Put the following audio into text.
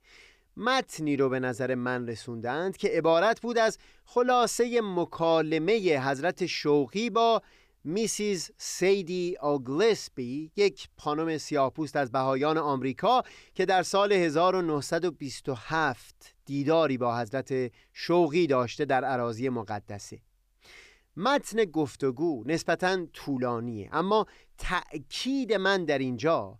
متنی رو به نظر من رسوندند که عبارت بود از خلاصه مکالمه حضرت شوقی با میسیز سیدی اوگلسپی یک خانم سیاپوست از بهایان آمریکا که در سال 1927 دیداری با حضرت شوقی داشته در عراضی مقدسه متن گفتگو نسبتاً طولانیه اما تأکید من در اینجا